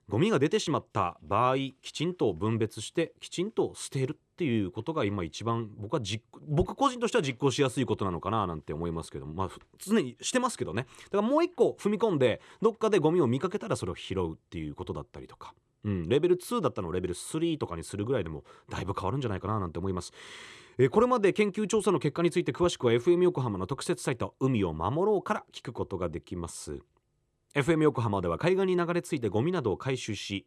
ゴミが出てしまった場合きちんと分別してきちんと捨てるっていうことが今一番僕,は実僕個人としては実行しやすいことなのかななんて思いますけど、まあ、常にしてますけどねだからもう一個踏み込んでどっかでゴミを見かけたらそれを拾うっていうことだったりとか、うん、レベル2だったのレベル3とかにするぐらいでもだいぶ変わるんじゃないかななんて思います。これまで研究調査の結果について詳しくは FM 横浜の特設サイト海を守ろうから聞くことができます。FM 横浜では海岸に流れ着いてゴミなどを回収し